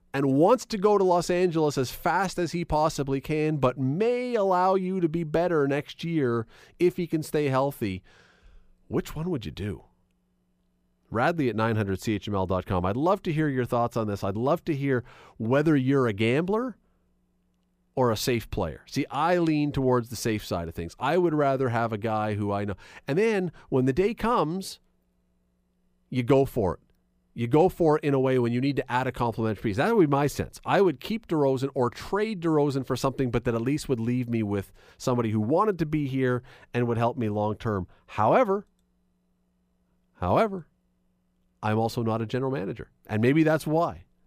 and wants to go to Los Angeles as fast as he possibly can, but may allow you to be better next year if he can stay healthy. Which one would you do? Radley at 900CHML.com. I'd love to hear your thoughts on this. I'd love to hear whether you're a gambler or a safe player. See, I lean towards the safe side of things. I would rather have a guy who I know. And then when the day comes, you go for it. You go for it in a way when you need to add a complementary piece. That would be my sense. I would keep DeRozan or trade DeRozan for something, but that at least would leave me with somebody who wanted to be here and would help me long term. However, However, I'm also not a general manager. And maybe that's why.